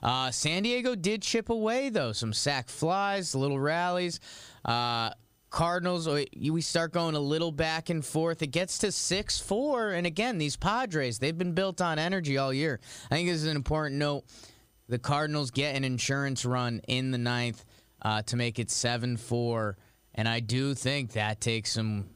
uh, san diego did chip away though some sack flies little rallies uh, Cardinals, we start going a little back and forth. It gets to six four, and again, these Padres—they've been built on energy all year. I think this is an important note. The Cardinals get an insurance run in the ninth uh, to make it seven four, and I do think that takes some